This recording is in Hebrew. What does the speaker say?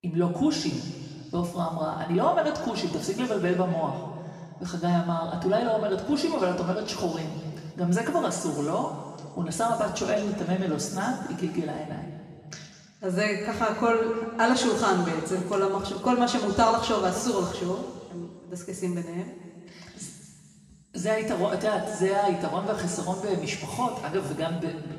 אם לא כושים. ועפרה אמרה, אני לא אומרת כושים, תפסיק לבלבל במוח. וחגי אמר, את אולי לא אומרת כושים, אבל את אומרת שחורים. גם זה כבר אסור, לא? הוא נשא מבט שואל מתאמם אל אסנת, היא גלגלה עיניים. אז זה ככה הכל, על השולחן בעצם, כל, המחשוב, כל מה שמותר לחשוב ואסור לחשוב, הם מדסקסים ביניהם. זה היתרון, זה היתרון והחסרון במשפחות, אגב, וגם ב, ב,